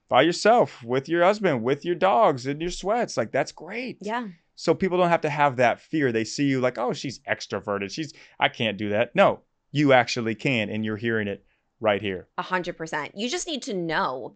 by yourself with your husband with your dogs and your sweats like that's great yeah so, people don't have to have that fear. They see you like, oh, she's extroverted. She's, I can't do that. No, you actually can, and you're hearing it right here. A hundred percent. You just need to know